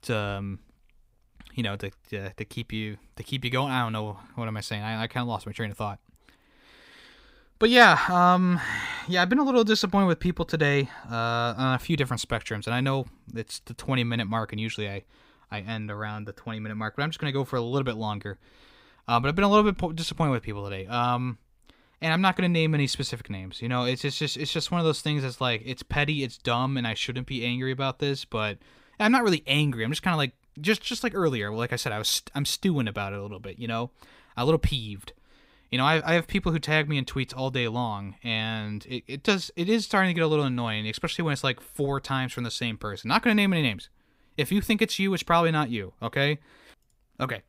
to um, you know to, to to keep you to keep you going. I don't know what am I saying? I, I kinda lost my train of thought. But yeah, um, yeah, I've been a little disappointed with people today uh, on a few different spectrums, and I know it's the 20-minute mark, and usually I, I end around the 20-minute mark, but I'm just gonna go for a little bit longer. Uh, but I've been a little bit po- disappointed with people today, um, and I'm not gonna name any specific names. You know, it's, it's just it's just one of those things that's like it's petty, it's dumb, and I shouldn't be angry about this. But I'm not really angry. I'm just kind of like just just like earlier, well, like I said, I was I'm stewing about it a little bit, you know, a little peeved. You know, I, I have people who tag me in tweets all day long, and it, it does. It is starting to get a little annoying, especially when it's like four times from the same person. Not going to name any names. If you think it's you, it's probably not you. Okay, okay,